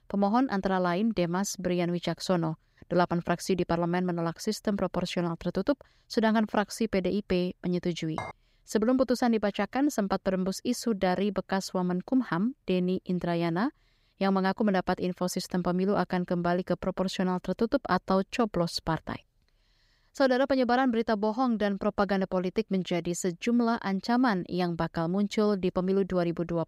Pemohon antara lain Demas Brian Wicaksono. Delapan fraksi di parlemen menolak sistem proporsional tertutup, sedangkan fraksi PDIP menyetujui. Sebelum putusan dibacakan, sempat terembus isu dari bekas woman Kumham, Denny Indrayana, yang mengaku mendapat info sistem pemilu akan kembali ke proporsional tertutup atau coplos partai. Saudara penyebaran berita bohong dan propaganda politik menjadi sejumlah ancaman yang bakal muncul di pemilu